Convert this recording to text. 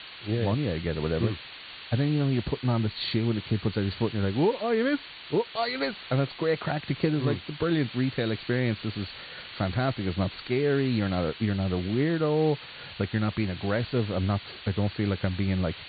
yeah. money I get or whatever. Mm. And then, you know, you're putting on the shoe and the kid puts out his foot and you're like, oh, oh you missed. Oh, oh, you missed. And that's great. Crack the kid is mm. like the brilliant retail experience. This is fantastic. It's not scary. You're not, a, you're not a weirdo. Like you're not being aggressive. I'm not, I don't feel like I'm being like